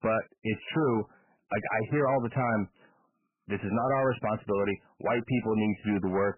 but it's true like i hear all the time this is not our responsibility white people need to do the